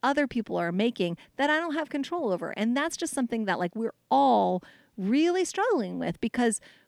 other people are making that i don't have control over and that's just something that like we're all really struggling with because